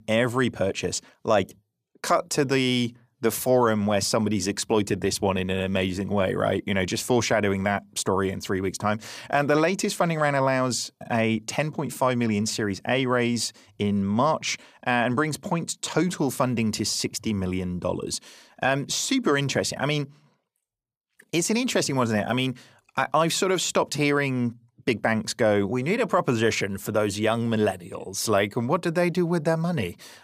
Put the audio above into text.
every purchase, like cut to the. The forum where somebody's exploited this one in an amazing way, right? You know, just foreshadowing that story in three weeks' time. And the latest funding round allows a 10.5 million Series A raise in March and brings point total funding to $60 million. Um, super interesting. I mean, it's an interesting one, isn't it? I mean, I, I've sort of stopped hearing. Big banks go. We need a proposition for those young millennials. Like, and what do they do with their money?